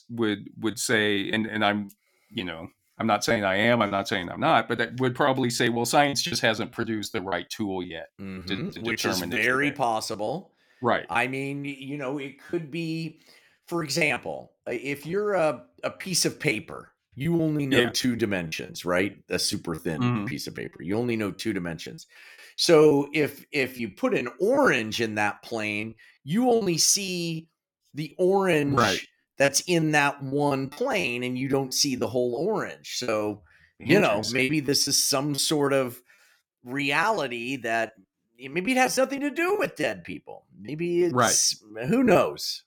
would would say, and, and I'm, you know, I'm not saying I am, I'm not saying I'm not, but that would probably say, well, science just hasn't produced the right tool yet. Mm-hmm. To, to Which determine is very possible. Right. I mean, you know, it could be, for example... If you're a, a piece of paper, you only know yeah. two dimensions, right? A super thin mm-hmm. piece of paper. You only know two dimensions. So if if you put an orange in that plane, you only see the orange right. that's in that one plane, and you don't see the whole orange. So you know, maybe this is some sort of reality that maybe it has nothing to do with dead people. Maybe it's right. who knows